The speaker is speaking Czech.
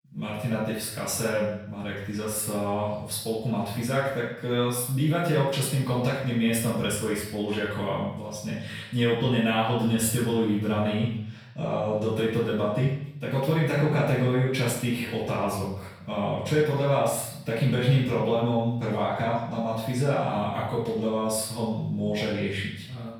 Martina, ty v skase, Marek, ty zas v spolku Matfizák, tak bývate občas tým kontaktným miestom pre svojich spolužiakov a vlastne neúplne náhodne ste boli vybraní do tejto debaty. Tak otvorím takovou kategorii častých otázok. Co je podle vás takým bežným problémem prváka na matfize a ako podle vás ho může rěšit?